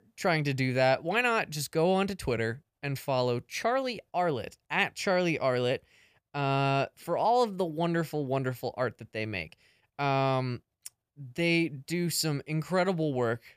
trying to do that, why not just go on to Twitter and follow Charlie Arlett at Charlie Arlett uh, for all of the wonderful, wonderful art that they make. Um, they do some incredible work.